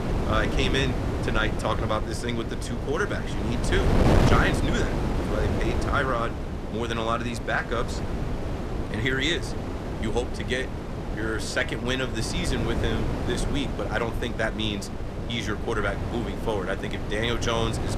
uh, I came in tonight talking about this thing with the two quarterbacks. You need two. The Giants knew that. That's why they paid Tyrod more than a lot of these backups. And here he is. You hope to get your second win of the season with him this week, but I don't think that means he's your quarterback moving forward. I think if Daniel Jones is